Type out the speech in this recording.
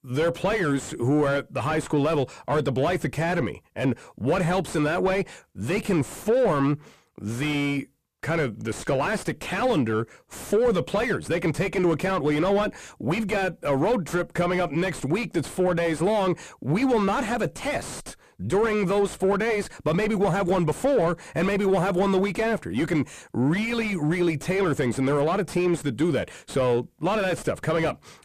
their players who are at the high school level are at the Blythe Academy and what helps in that way they can form the kind of the scholastic calendar for the players they can take into account well you know what we've got a road trip coming up next week that's 4 days long we will not have a test during those four days, but maybe we'll have one before, and maybe we'll have one the week after. You can really, really tailor things, and there are a lot of teams that do that. So, a lot of that stuff coming up